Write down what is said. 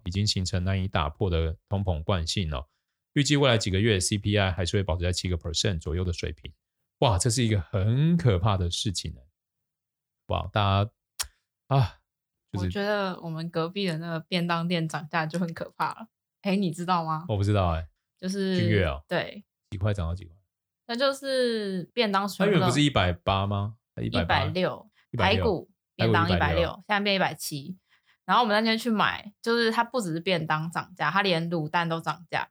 已经形成难以打破的通膨惯性了、哦。预计未来几个月 CPI 还是会保持在七个 percent 左右的水平。哇，这是一个很可怕的事情呢！哇，大家啊、就是，我觉得我们隔壁的那个便当店涨价就很可怕了。诶你知道吗？我不知道哎、欸，就是君悦啊，对，几块涨到几块？那就是便当、啊、原不是一百八吗？一百六，一百六。便当一百六，现在变一百七。然后我们那天去买，就是它不只是便当涨价，它连卤蛋都涨价